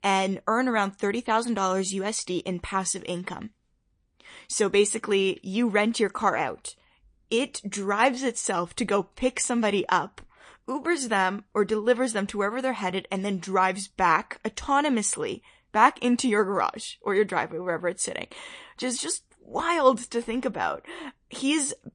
and earn around $30,000 USD in passive income. So, basically, you rent your car out. It drives itself to go pick somebody up, Ubers them or delivers them to wherever they're headed, and then drives back autonomously back into your garage or your driveway, wherever it's sitting, which is just wild to think about. He's